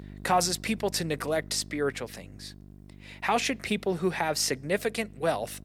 causes people to neglect spiritual things. How should people who have significant wealth